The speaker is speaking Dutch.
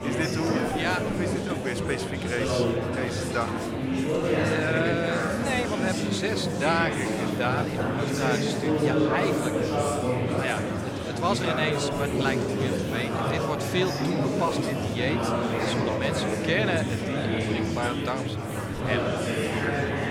Is dit hoe je, ja. of is dit ook weer specifiek race, race ja. dag? Uh, uh, nee, want dat hebben ze zes dagen gedaan in een Australische studie. Ja, eigenlijk, nou ja, het, het was er ineens, maar het lijkt ook weer verdwenen. Dit wordt veel toegepast: dit dieet, dat zullen mensen kennen die het prikkelbaar darmsyndroom hebben. Oké.